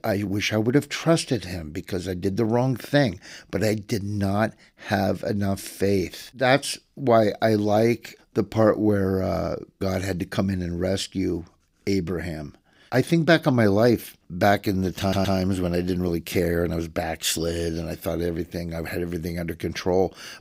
I wish I would have trusted Him because I did the wrong thing, but I did not have enough faith. That's why I like the part where uh, God had to come in and rescue. Abraham I think back on my life back in the times when I didn't really care and I was backslid and I thought everything I had everything under control